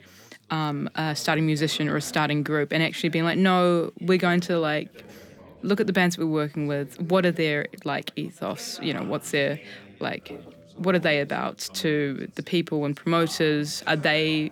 um, a starting musician or a starting group, and actually being like, no, we're going to like. Look at the bands we're working with. What are their like ethos? You know, what's their like? What are they about to the people and promoters? Are they